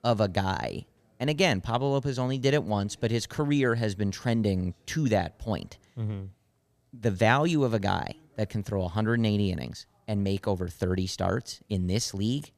of a guy. And again, Pablo Lopez only did it once, but his career has been trending to that point. Mm-hmm. The value of a guy that can throw 180 innings. And make over 30 starts in this league